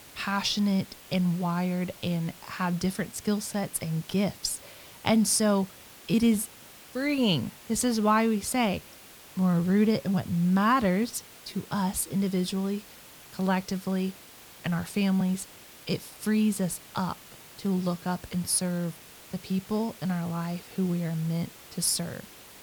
passionate and wired and have different skill sets and gifts and so it is freeing this is why we say more rooted in what matters to us individually collectively and our families it frees us up to look up and serve the people in our life who we are meant to serve